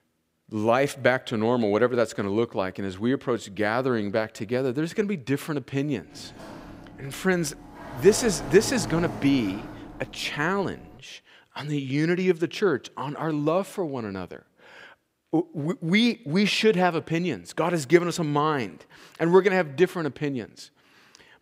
life back to normal, whatever that's gonna look like, and as we approach gathering back together, there's gonna to be different opinions. And friends, this is, this is gonna be a challenge on the unity of the church, on our love for one another. We, we should have opinions. God has given us a mind, and we're gonna have different opinions.